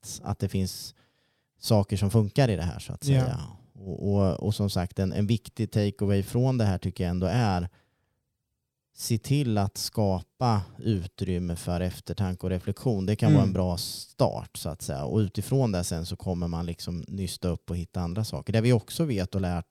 att det finns saker som funkar i det här så att säga. Yeah. Och, och, och som sagt en, en viktig take away från det här tycker jag ändå är se till att skapa utrymme för eftertanke och reflektion. Det kan mm. vara en bra start. Så att säga. Och utifrån det sen så kommer man liksom nysta upp och hitta andra saker. Det vi också vet och